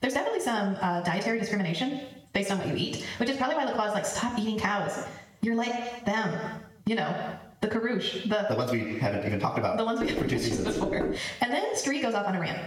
there's definitely some uh, dietary discrimination Based on what you eat, which is probably why Lacroix is like, stop eating cows. You're like them. You know, the carouche the the ones we haven't even talked about. The ones we have for two seasons. Before. And then Screed goes off on a rant.